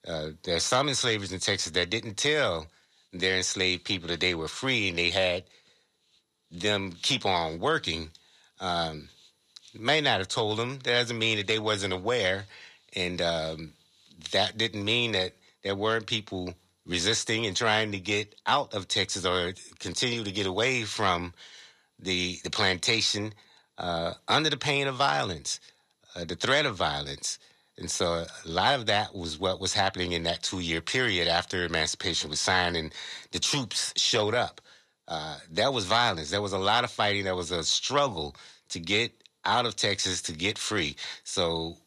Uh, there are some enslavers in Texas that didn't tell their enslaved people that they were free, and they had them keep on working. Um, may not have told them. That doesn't mean that they wasn't aware, and um, that didn't mean that there weren't people resisting and trying to get out of Texas or continue to get away from the, the plantation uh, under the pain of violence, uh, the threat of violence and so a lot of that was what was happening in that two-year period after emancipation was signed and the troops showed up uh, that was violence there was a lot of fighting there was a struggle to get out of texas to get free so